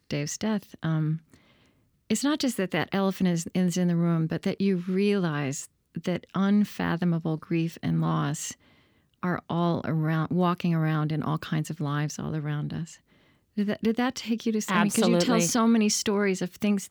dave's death um, it's not just that that elephant is, is in the room but that you realize that unfathomable grief and loss are all around walking around in all kinds of lives all around us did that, did that take you to some I mean, because you tell so many stories of things